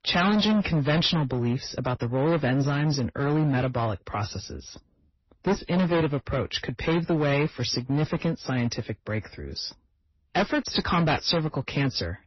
challenging conventional beliefs about the role of enzymes in early metabolic processes. This innovative approach could pave the way for significant scientific breakthroughs. Efforts to combat cervical cancer